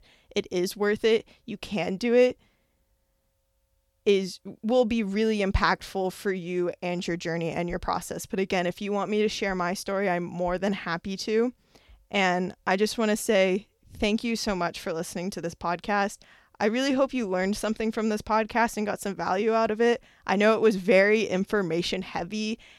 it is worth it. You can do it. it. is will be really impactful for you and your journey and your process. But again, if you want me to share my story, I'm more than happy to. And I just want to say thank you so much for listening to this podcast. I really hope you learned something from this podcast and got some value out of it. I know it was very information heavy.